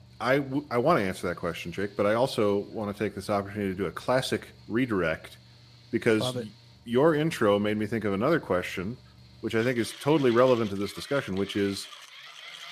I, I want to answer that question, Jake, but I also want to take this opportunity to do a classic redirect because your intro made me think of another question which I think is totally relevant to this discussion, which is